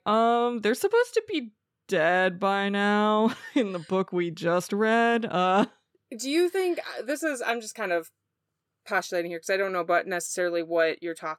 um they're supposed to be dead by now in the book we just read uh do you think this is i'm just kind of postulating here because i don't know about necessarily what you're